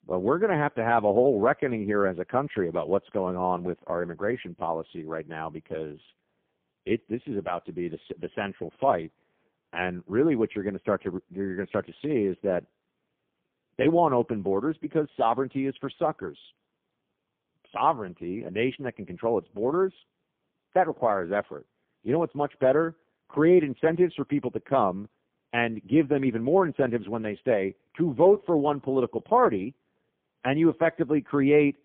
But we're going to have to have a whole reckoning here as a country about what's going on with our immigration policy right now, because it this is about to be the, the central fight. And really what you're going to start to you're going to start to see is that they want open borders because sovereignty is for suckers. Sovereignty, a nation that can control its borders that requires effort. You know, what's much better create incentives for people to come and give them even more incentives when they stay to vote for one political party. And you effectively create